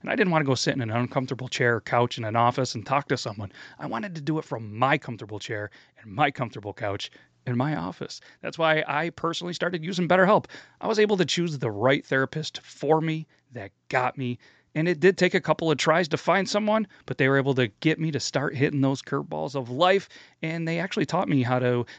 and I didn't want to go sit in an uncomfortable chair or couch in an office and talk to someone. I wanted to do it from my comfortable chair and my comfortable couch in my office. That's why I personally started using BetterHelp. I was able to choose the right therapist for me. That got me, and it did take a couple of tries to find someone, but they were able to get me to start hitting those curveballs of life, and they actually taught me how to